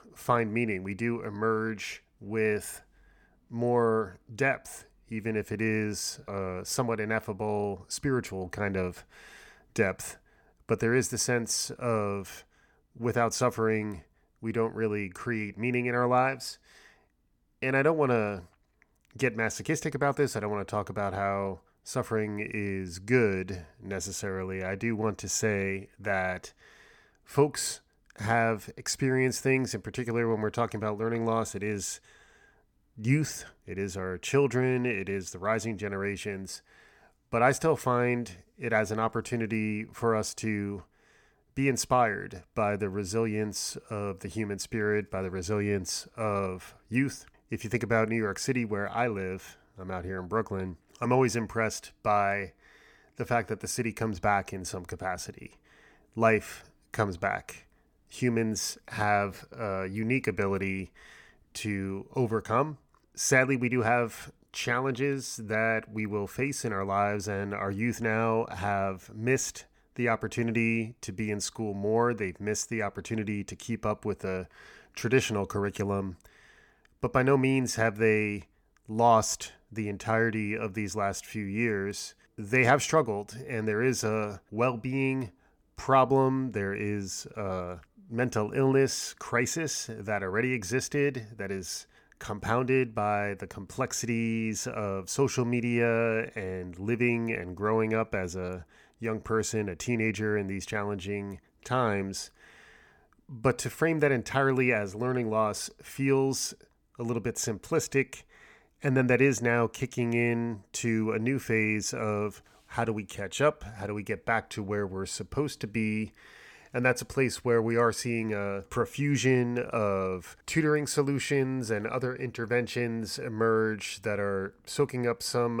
find meaning, we do emerge with more depth. Even if it is a somewhat ineffable spiritual kind of depth, but there is the sense of without suffering, we don't really create meaning in our lives. And I don't want to get masochistic about this. I don't want to talk about how suffering is good necessarily. I do want to say that folks have experienced things, in particular when we're talking about learning loss, it is. Youth, it is our children, it is the rising generations, but I still find it as an opportunity for us to be inspired by the resilience of the human spirit, by the resilience of youth. If you think about New York City, where I live, I'm out here in Brooklyn, I'm always impressed by the fact that the city comes back in some capacity. Life comes back. Humans have a unique ability to overcome. Sadly, we do have challenges that we will face in our lives, and our youth now have missed the opportunity to be in school more. They've missed the opportunity to keep up with the traditional curriculum, but by no means have they lost the entirety of these last few years. They have struggled, and there is a well being problem. There is a mental illness crisis that already existed that is. Compounded by the complexities of social media and living and growing up as a young person, a teenager in these challenging times. But to frame that entirely as learning loss feels a little bit simplistic. And then that is now kicking in to a new phase of how do we catch up? How do we get back to where we're supposed to be? and that's a place where we are seeing a profusion of tutoring solutions and other interventions emerge that are soaking up some